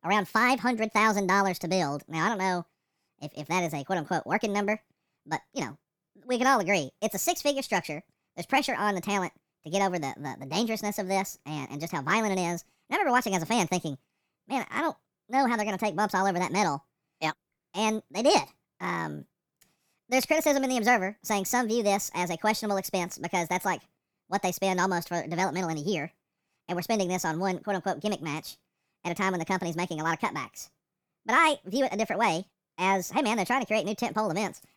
around five hundred thousand dollars to build. Now I don't know if if that is a quote unquote working number, but you know, we can all agree it's a six figure structure. There's pressure on the talent. To get over the the the dangerousness of this and, and just how violent it is. And I remember watching as a fan thinking, man, I don't know how they're gonna take bumps all over that metal. Yeah. And they did. Um, there's criticism in the observer saying some view this as a questionable expense because that's like what they spend almost for developmental in a year, and we're spending this on one quote unquote gimmick match. At a time when the company's making a lot of cutbacks, but I view it a different way, as hey man, they're trying to create new tent pole events,